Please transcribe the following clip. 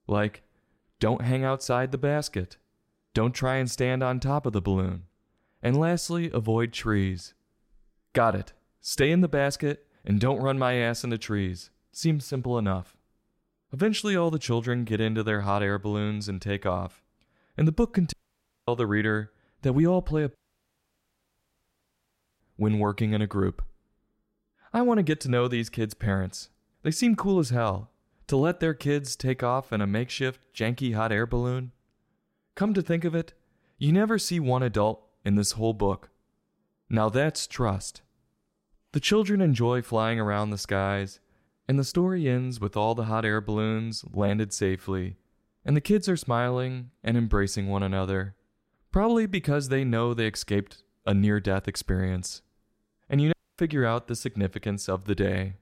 Like, don't hang outside the basket, don't try and stand on top of the balloon, and lastly, avoid trees. Got it. Stay in the basket and don't run my ass into trees. Seems simple enough. Eventually all the children get into their hot air balloons and take off, and the book continues tell the reader that we all play a when working in a group. I want to get to know these kids' parents. They seem cool as hell to let their kids take off in a makeshift, janky hot air balloon. Come to think of it, you never see one adult in this whole book. Now that's trust. The children enjoy flying around the skies, and the story ends with all the hot air balloons landed safely, and the kids are smiling and embracing one another, probably because they know they escaped a near death experience. And you never figure out the significance of the day.